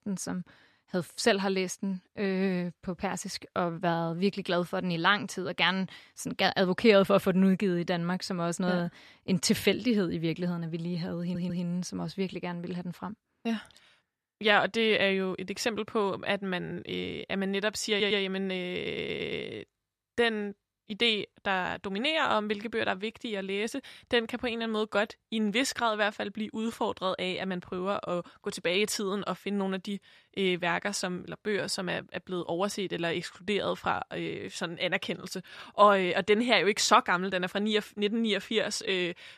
den, som havde, selv har læst den øh, på persisk, og været virkelig glad for den i lang tid, og gerne advokeret for at få den udgivet i Danmark, som også noget ja. en tilfældighed i virkeligheden, at vi lige havde hende, som også virkelig gerne ville have den frem. Ja, ja og det er jo et eksempel på, at man, øh, at man netop siger, jamen, øh, den idé der dominerer og om hvilke bøger der er vigtige at læse, den kan på en eller anden måde godt i en vis grad i hvert fald blive udfordret af at man prøver at gå tilbage i tiden og finde nogle af de øh, værker som eller bøger som er er blevet overset eller ekskluderet fra øh, sådan anerkendelse. Og, øh, og den her er jo ikke så gammel, den er fra 1989, øh,